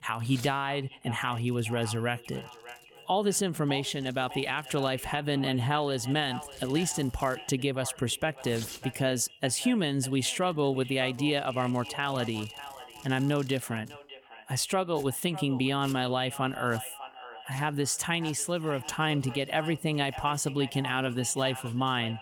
how He died, and how He was resurrected. All this information about the afterlife, heaven, and hell is meant, at least in part, to give us perspective because, as humans, we struggle with the idea of our mortality, and I'm no different. I struggle with thinking beyond my life on earth. I have this tiny sliver of time to get everything I possibly can out of this life of mine.